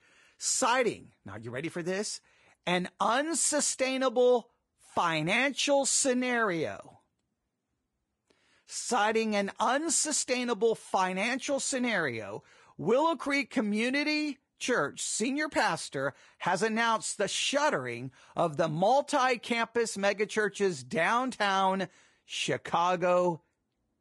citing now. Are you ready for this? An unsustainable financial scenario, citing an unsustainable financial scenario. Willow Creek Community. Church senior pastor has announced the shuttering of the multi campus megachurch's downtown Chicago